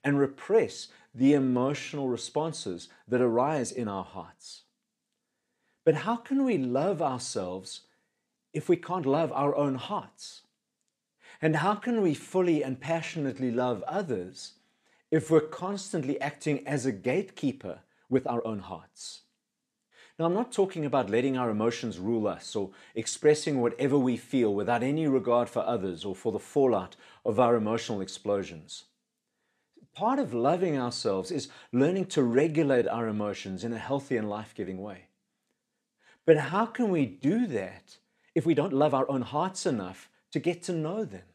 and repress the emotional responses that arise in our hearts. But how can we love ourselves if we can't love our own hearts? And how can we fully and passionately love others if we're constantly acting as a gatekeeper with our own hearts? Now, I'm not talking about letting our emotions rule us or expressing whatever we feel without any regard for others or for the fallout of our emotional explosions. Part of loving ourselves is learning to regulate our emotions in a healthy and life-giving way. But how can we do that if we don't love our own hearts enough to get to know them?